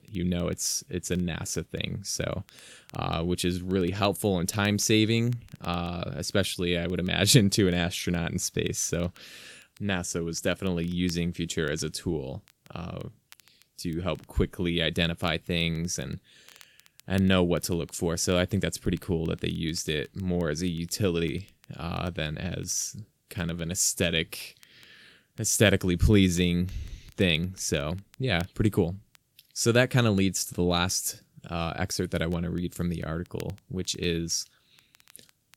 You know it's it's a NASA thing. So. Uh, which is really helpful and time saving, uh, especially I would imagine to an astronaut in space. So NASA was definitely using future as a tool uh, to help quickly identify things and and know what to look for. So I think that's pretty cool that they used it more as a utility uh, than as kind of an aesthetic aesthetically pleasing thing. So yeah, pretty cool. So that kind of leads to the last, uh, excerpt that I want to read from the article, which is